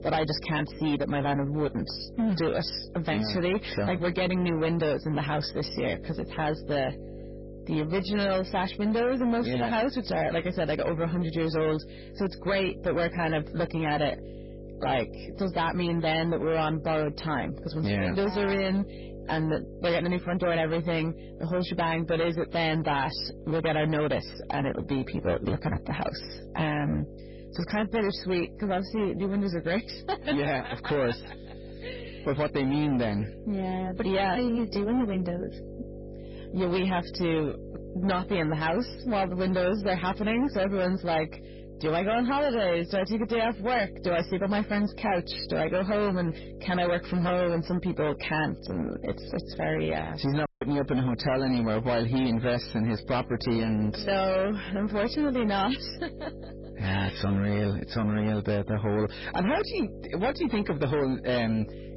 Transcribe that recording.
that I just can't see that my landlord wouldn't mm-hmm. do it eventually yeah, so- like we're getting new windows in the house this year because it has the the original sash windows in most yeah. of the house which are like i said like over 100 years old so it's great but we're kind of looking at it like does that mean then that we're on borrowed time because once yeah. the windows uh, are in and that they're getting a new front door and everything the whole shebang but is it then that we'll get our notice and it'll be people looking at the house um, so it's kind of bittersweet because obviously new windows are great yeah of course but what they mean then yeah but yeah he's doing the windows yeah, we have to not be in the house while the windows are happening. So everyone's like, "Do I go on holidays? Do I take a day off work? Do I sleep on my friend's couch? Do I go home and can I work from home?" And some people can't, and it's it's very yeah. Uh... He's not putting you up in a hotel anywhere while he invests in his property and no, unfortunately not. Yeah, it's unreal. It's unreal the the whole and how do you what do you think of the whole um,